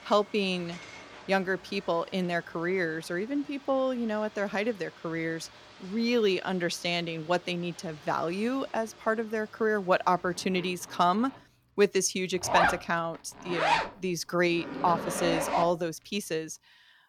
helping younger people in their careers or even people, you know, at their height of their careers really understanding what they need to value as part of their career, what opportunities come with this huge expense account you know these great offices all of those pieces